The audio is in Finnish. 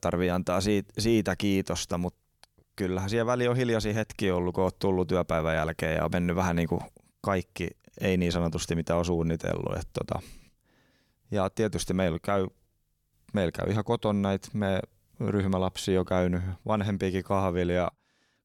tarvii antaa siitä, kiitosta, mutta kyllähän siellä väli on hiljaisin hetki ollut, kun on tullut työpäivän jälkeen ja on mennyt vähän niin kuin kaikki, ei niin sanotusti mitä on suunnitellut. Ja tietysti meillä käy, meillä käy ihan koton näitä, me ryhmälapsi on käynyt vanhempiakin ja